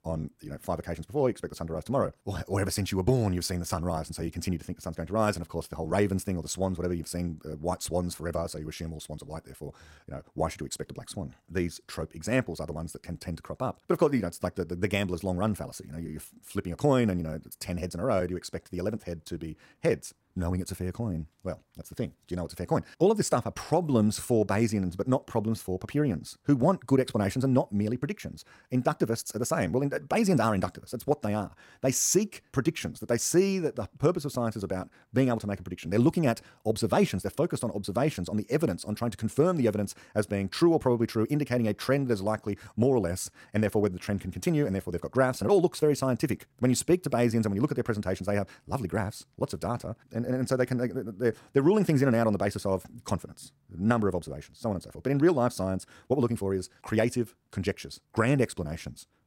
on you know five occasions before you expect the sun to rise tomorrow or, or ever since you were born you've seen the sun rise and so you continue to think the sun's going to rise and of course the whole ravens thing or the swans whatever you've seen uh, white swans forever so you assume all swans are white therefore you know why should you expect a black swan these trope examples are the ones that can tend to crop up. But of course, you know, it's like the, the the gambler's long run fallacy. You know, you're flipping a coin and, you know, it's 10 heads in a row. Do you expect the 11th head to be heads? Knowing it's a fair coin. Well, that's the thing. Do you know it's a fair coin? All of this stuff are problems for Bayesians, but not problems for Popperians who want good explanations and not merely predictions. Inductivists are the same. Well, in, Bayesians are inductivists. That's what they are. They seek predictions, that they see that the purpose of science is about being able to make a prediction. They're looking at observations. They're focused on observations, on the evidence, on trying to confirm the evidence as being true or probably true, indicating a trend that is likely more or less, and therefore whether the trend can continue, and therefore they've got graphs, and it all looks very scientific. When you speak to Bayesians and when you look at their presentations, they have lovely graphs, lots of data, and, and, and so they can are they, they're, they're ruling things in and out on the basis of confidence, number of observations, so on and so forth. But in real life science, what we're looking for is creative conjectures, grand explanations,